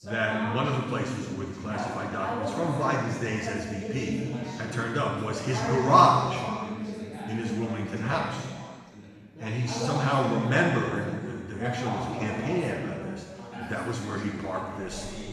that one of the places where the classified documents from biden's days as vp, had turned up was his garage, in his Wilmington house, and he somehow remembered. There actually was a campaign ad about this that that was where he parked this